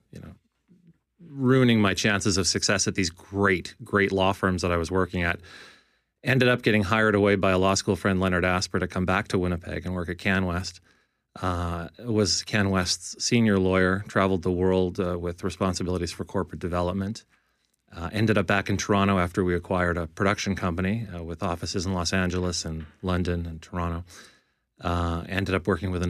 you know, ruining my chances of success at these great, great law firms that I was working at. Ended up getting hired away by a law school friend, Leonard Asper, to come back to Winnipeg and work at CanWest. Uh, was Ken West's senior lawyer traveled the world uh, with responsibilities for corporate development. Uh, ended up back in Toronto after we acquired a production company uh, with offices in Los Angeles and London and Toronto. Uh, ended up working with